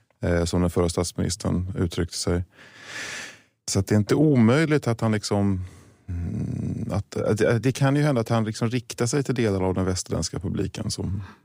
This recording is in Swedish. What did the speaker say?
som den förra statsministern uttryckte sig. Så att det är inte omöjligt att han... liksom... Att, det kan ju hända att han liksom riktar sig till delar av den västerländska publiken som...